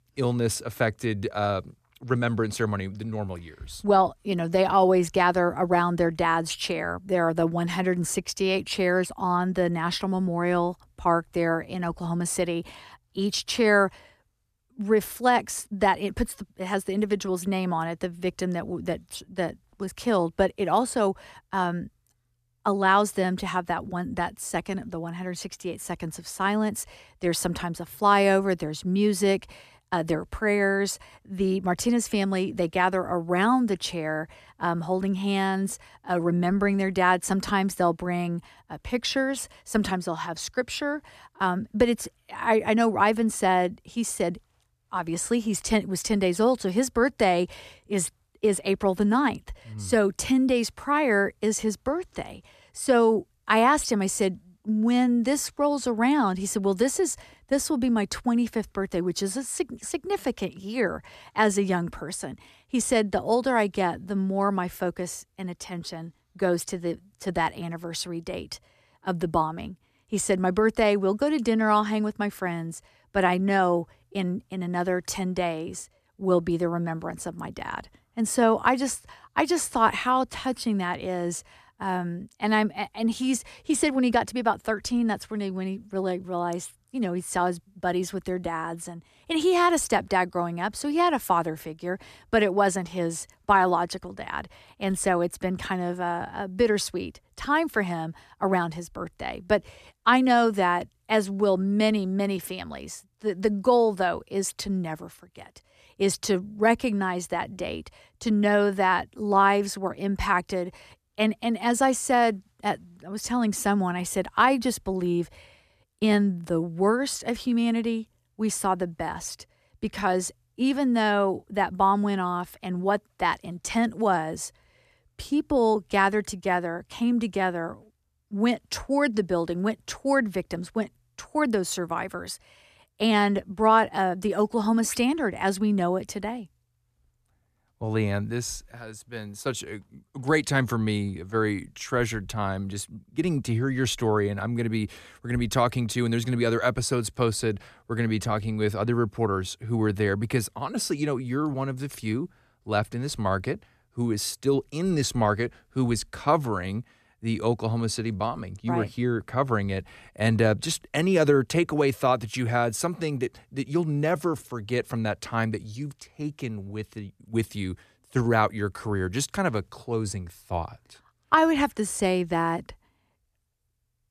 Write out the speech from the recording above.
illness affected uh, remembrance ceremony, the normal years? Well, you know, they always gather around their dad's chair. There are the 168 chairs on the National Memorial Park there in Oklahoma City. Each chair reflects that it puts the it has the individual's name on it the victim that that that was killed but it also um, allows them to have that one that second the 168 seconds of silence there's sometimes a flyover there's music uh, there are prayers the martinez family they gather around the chair um, holding hands uh, remembering their dad sometimes they'll bring uh, pictures sometimes they'll have scripture um, but it's I, I know Ivan said he said Obviously he's ten, was ten days old, so his birthday is is April the 9th. Mm. So ten days prior is his birthday. So I asked him, I said, when this rolls around, he said, well, this is this will be my 25th birthday, which is a sig- significant year as a young person. He said, the older I get, the more my focus and attention goes to the to that anniversary date of the bombing. He said, "My birthday, we'll go to dinner, I'll hang with my friends, but I know, in, in another ten days will be the remembrance of my dad, and so I just I just thought how touching that is, um, and I'm and he's he said when he got to be about thirteen that's when he when he really realized you know he saw his buddies with their dads and, and he had a stepdad growing up so he had a father figure but it wasn't his biological dad and so it's been kind of a, a bittersweet time for him around his birthday but i know that as will many many families the the goal though is to never forget is to recognize that date to know that lives were impacted and, and as i said at, i was telling someone i said i just believe in the worst of humanity, we saw the best because even though that bomb went off and what that intent was, people gathered together, came together, went toward the building, went toward victims, went toward those survivors, and brought uh, the Oklahoma standard as we know it today. Well Leanne, this has been such a great time for me, a very treasured time, just getting to hear your story. And I'm gonna be we're gonna be talking to you and there's gonna be other episodes posted, we're gonna be talking with other reporters who were there because honestly, you know, you're one of the few left in this market who is still in this market, who is covering the Oklahoma City bombing you right. were here covering it and uh, just any other takeaway thought that you had something that, that you'll never forget from that time that you've taken with the, with you throughout your career just kind of a closing thought i would have to say that